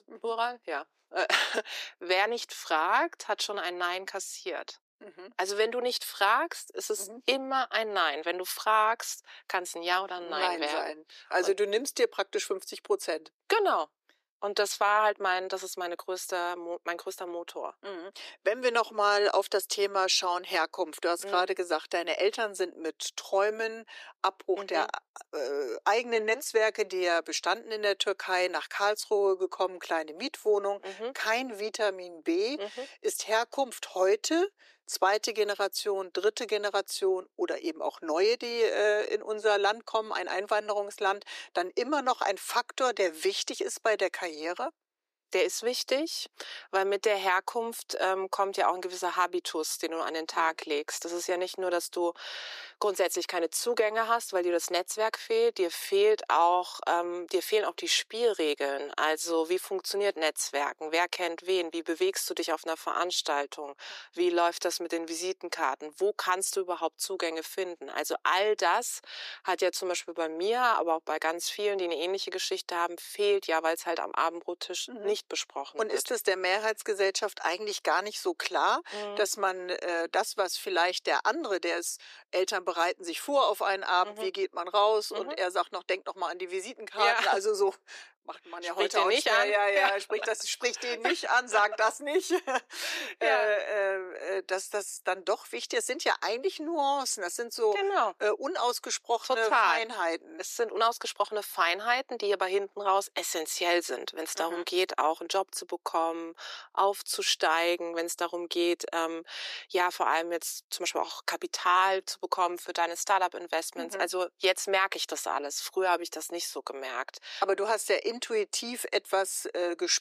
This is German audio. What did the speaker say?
Plural? Ja. Wer nicht fragt, hat schon ein Nein kassiert. Mhm. Also wenn du nicht fragst, ist es mhm. immer ein Nein. Wenn du fragst, kann es ein Ja oder ein Nein, Nein werden. sein. Also Und du nimmst dir praktisch 50 Prozent. Genau. Und das war halt mein, das ist meine größte, mein größter Motor. Wenn wir nochmal auf das Thema schauen, Herkunft. Du hast mhm. gerade gesagt, deine Eltern sind mit Träumen, Abbruch mhm. der äh, eigenen mhm. Netzwerke, die ja bestanden in der Türkei, nach Karlsruhe gekommen, kleine Mietwohnung, mhm. kein Vitamin B. Mhm. Ist Herkunft heute? zweite Generation, dritte Generation oder eben auch neue, die äh, in unser Land kommen, ein Einwanderungsland, dann immer noch ein Faktor, der wichtig ist bei der Karriere der ist wichtig, weil mit der Herkunft ähm, kommt ja auch ein gewisser Habitus, den du an den Tag legst. Das ist ja nicht nur, dass du grundsätzlich keine Zugänge hast, weil dir das Netzwerk fehlt. Dir fehlt auch, ähm, dir fehlen auch die Spielregeln. Also wie funktioniert Netzwerken? Wer kennt wen? Wie bewegst du dich auf einer Veranstaltung? Wie läuft das mit den Visitenkarten? Wo kannst du überhaupt Zugänge finden? Also all das hat ja zum Beispiel bei mir, aber auch bei ganz vielen, die eine ähnliche Geschichte haben, fehlt ja, weil es halt am Abendbrottisch mhm. nicht besprochen und ist wird. es der Mehrheitsgesellschaft eigentlich gar nicht so klar mhm. dass man äh, das was vielleicht der andere der ist Eltern bereiten sich vor auf einen Abend mhm. wie geht man raus mhm. und er sagt noch denkt noch mal an die Visitenkarte ja. also so, Macht man sprich ja heute, den heute nicht heute an. Ja, ja, ja. Sprich die nicht an, sag das nicht. ja. äh, äh, Dass das dann doch wichtig ist. Das sind ja eigentlich Nuancen. Das sind so genau. äh, unausgesprochene Total. Feinheiten. Es sind unausgesprochene Feinheiten, die hier bei hinten raus essentiell sind. Wenn es darum mhm. geht, auch einen Job zu bekommen, aufzusteigen, wenn es darum geht, ähm, ja, vor allem jetzt zum Beispiel auch Kapital zu bekommen für deine Startup-Investments. Mhm. Also jetzt merke ich das alles. Früher habe ich das nicht so gemerkt. Aber du hast ja Intuitiv etwas äh,